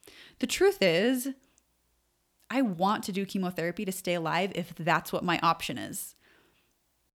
The truth is, I want to do chemotherapy to stay alive if that's what my option is.